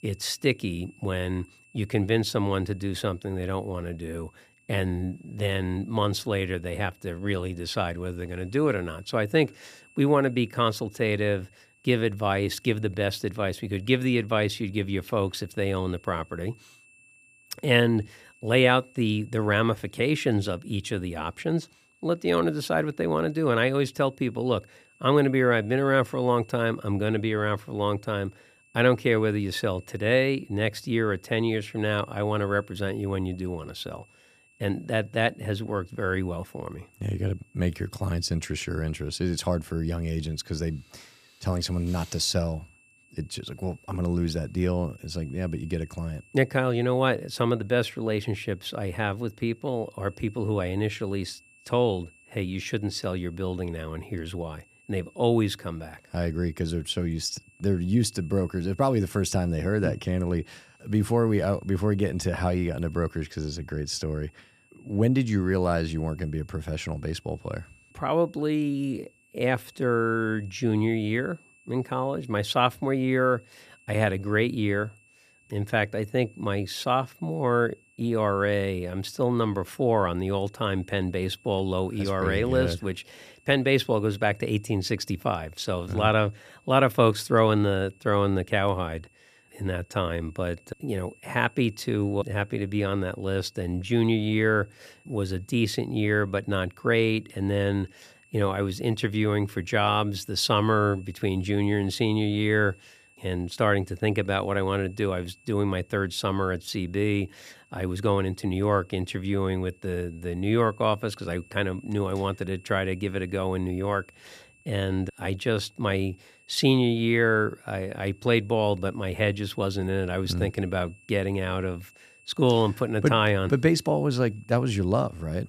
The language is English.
it's sticky when you convince someone to do something they don't want to do, and then months later they have to really decide whether they're going to do it or not. So I think we want to be consultative, give advice, give the best advice we could, give the advice you'd give your folks if they own the property, and lay out the, the ramifications of each of the options. Let the owner decide what they want to do. And I always tell people look, I'm going to be around, I've been around for a long time, I'm going to be around for a long time. I don't care whether you sell today, next year, or ten years from now. I want to represent you when you do want to sell, and that, that has worked very well for me. Yeah, you got to make your clients interest your interest. It's hard for young agents because they telling someone not to sell. It's just like, well, I'm going to lose that deal. It's like, yeah, but you get a client. Yeah, Kyle. You know what? Some of the best relationships I have with people are people who I initially told, "Hey, you shouldn't sell your building now, and here's why." And they've always come back. I agree, because they're so used to, they're used to brokers. It's probably the first time they heard that mm-hmm. candidly. Before we uh, before we get into how you got into brokers, because it's a great story. When did you realize you weren't gonna be a professional baseball player? Probably after junior year in college, my sophomore year. I had a great year. In fact, I think my sophomore Era, I'm still number four on the all-time Penn baseball low ERA list. Which Penn baseball goes back to 1865, so mm-hmm. a lot of a lot of folks throwing the throwing the cowhide in that time. But you know, happy to happy to be on that list. And junior year was a decent year, but not great. And then you know, I was interviewing for jobs the summer between junior and senior year, and starting to think about what I wanted to do. I was doing my third summer at CB. I was going into New York interviewing with the the New York office because I kind of knew I wanted to try to give it a go in New York. And I just my senior year I, I played ball, but my head just wasn't in it. I was mm-hmm. thinking about getting out of school and putting a but, tie on. But baseball was like that was your love, right?